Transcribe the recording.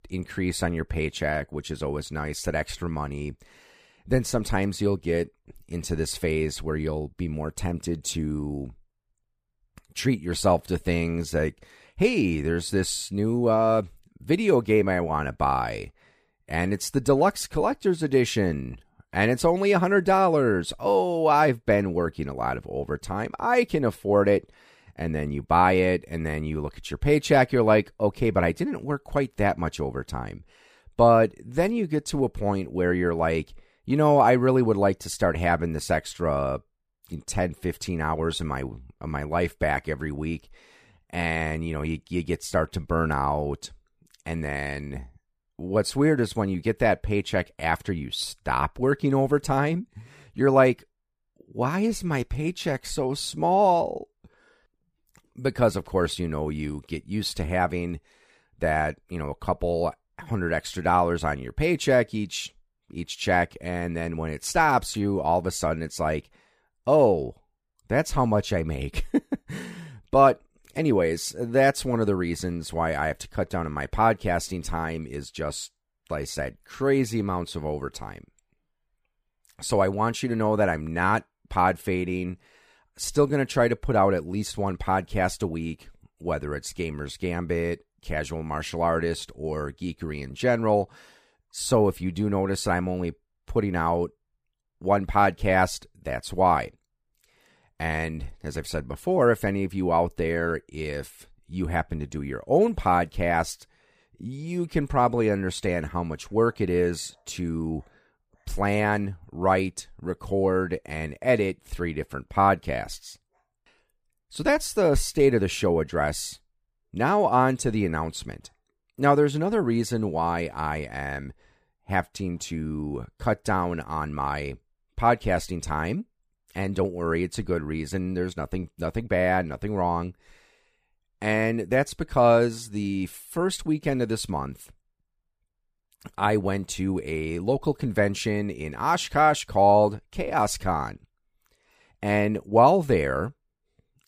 increase on your paycheck which is always nice that extra money then sometimes you'll get into this phase where you'll be more tempted to treat yourself to things like hey there's this new uh, video game i want to buy and it's the deluxe collectors edition and it's only a hundred dollars oh i've been working a lot of overtime i can afford it and then you buy it, and then you look at your paycheck. You're like, okay, but I didn't work quite that much overtime. But then you get to a point where you're like, you know, I really would like to start having this extra you know, 10, 15 hours of my, of my life back every week. And, you know, you, you get start to burn out. And then what's weird is when you get that paycheck after you stop working overtime, you're like, why is my paycheck so small? because of course you know you get used to having that you know a couple hundred extra dollars on your paycheck each each check and then when it stops you all of a sudden it's like oh that's how much i make but anyways that's one of the reasons why i have to cut down on my podcasting time is just like i said crazy amounts of overtime so i want you to know that i'm not pod fading Still, going to try to put out at least one podcast a week, whether it's Gamers Gambit, Casual Martial Artist, or Geekery in general. So, if you do notice, that I'm only putting out one podcast, that's why. And as I've said before, if any of you out there, if you happen to do your own podcast, you can probably understand how much work it is to plan, write, record and edit three different podcasts. So that's the state of the show address. Now on to the announcement. Now there's another reason why I am having to cut down on my podcasting time, and don't worry, it's a good reason. There's nothing nothing bad, nothing wrong. And that's because the first weekend of this month i went to a local convention in oshkosh called chaoscon and while there